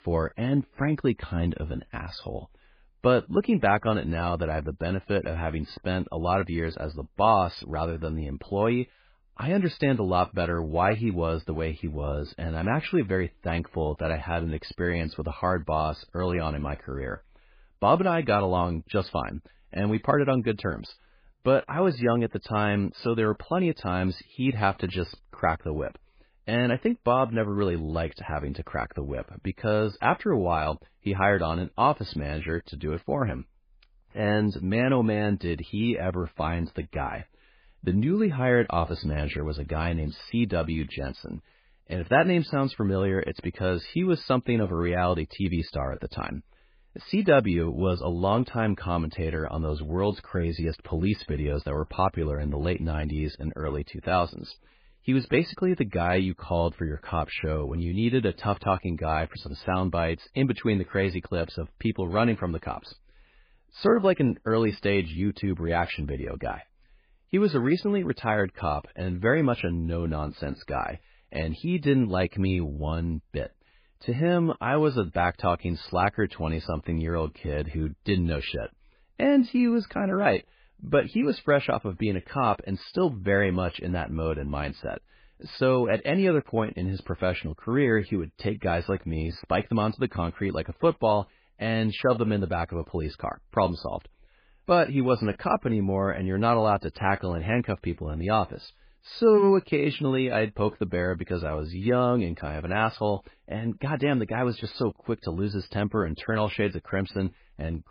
for, and frankly, kind of an asshole. But looking back on it now that I have the benefit of having spent a lot of years as the boss rather than the employee, I understand a lot better why he was the way he was, and I'm actually very thankful that I had an experience with a hard boss early on in my career. Bob and I got along just fine, and we parted on good terms. But I was young at the time, so there were plenty of times he'd have to just crack the whip. And I think Bob never really liked having to crack the whip, because after a while, he hired on an office manager to do it for him. And man oh man, did he ever find the guy. The newly hired office manager was a guy named C.W. Jensen. And if that name sounds familiar, it's because he was something of a reality TV star at the time. CW was a longtime commentator on those world's craziest police videos that were popular in the late 90s and early 2000s. He was basically the guy you called for your cop show when you needed a tough talking guy for some sound bites in between the crazy clips of people running from the cops. Sort of like an early stage YouTube reaction video guy. He was a recently retired cop and very much a no nonsense guy, and he didn't like me one bit. To him, I was a back talking slacker 20 something year old kid who didn't know shit. And he was kind of right, but he was fresh off of being a cop and still very much in that mode and mindset. So at any other point in his professional career, he would take guys like me, spike them onto the concrete like a football, and shove them in the back of a police car. Problem solved. But he wasn't a cop anymore, and you're not allowed to tackle and handcuff people in the office. So occasionally I'd poke the bear because I was young and kind of an asshole. And goddamn, the guy was just so quick to lose his temper and turn all shades of crimson and